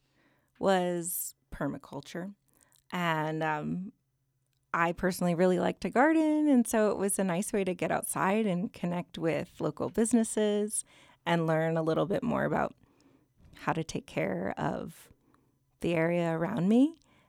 was permaculture. And um, I personally really liked to garden. And so it was a nice way to get outside and connect with local businesses and learn a little bit more about. How to take care of the area around me.